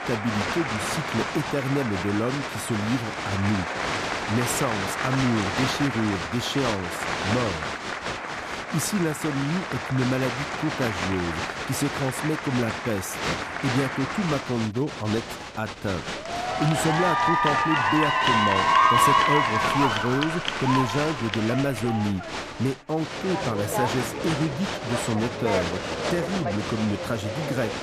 du cycle éternel de l'homme qui se livre à nous. Naissance, amour, déchirure, déchéance, mort. Ici, l'insomnie est une maladie contagieuse qui se transmet comme la peste, et bientôt tout Macondo en est atteint. Et nous sommes là à contempler béatement dans cette œuvre fiévreuse comme les jungles de l'Amazonie, mais hantée par la sagesse érudite de son auteur, terrible comme une tragédie